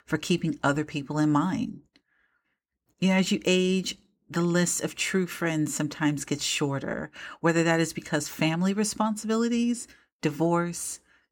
for keeping other people in mind. You know, as you age, the list of true friends sometimes gets shorter, whether that is because family responsibilities, divorce,